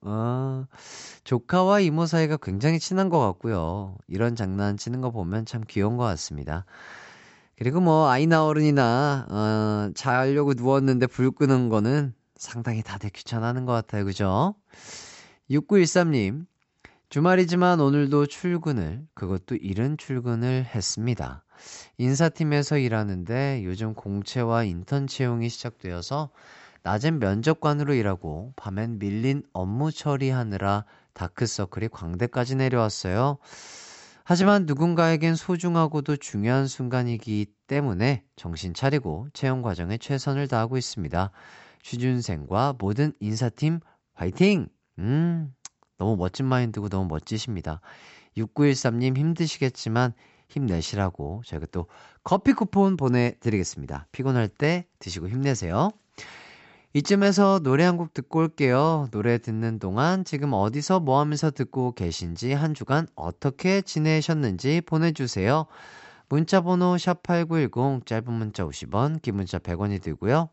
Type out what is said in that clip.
어, 조카와 이모 사이가 굉장히 친한 것 같고요. 이런 장난치는 거 보면 참 귀여운 것 같습니다. 그리고 뭐, 아이나 어른이나, 어, 자려고 누웠는데 불 끄는 거는 상당히 다들 귀찮아하는 것 같아요, 그죠? 6913님, 주말이지만 오늘도 출근을, 그것도 이른 출근을 했습니다. 인사팀에서 일하는데 요즘 공채와 인턴 채용이 시작되어서 낮엔 면접관으로 일하고 밤엔 밀린 업무 처리하느라 다크서클이 광대까지 내려왔어요. 하지만 누군가에겐 소중하고도 중요한 순간이기 때문에 정신 차리고 채용 과정에 최선을 다하고 있습니다. 슈준생과 모든 인사팀 화이팅! 음 너무 멋진 마인드고 너무 멋지십니다. 6913님 힘드시겠지만 힘내시라고 제가또 커피 쿠폰 보내드리겠습니다. 피곤할 때 드시고 힘내세요. 이쯤에서 노래 한곡 듣고 올게요. 노래 듣는 동안 지금 어디서 뭐 하면서 듣고 계신지 한 주간 어떻게 지내셨는지 보내주세요. 문자번호 샵 #8910 짧은 문자 50원, 긴 문자 100원이 들고요.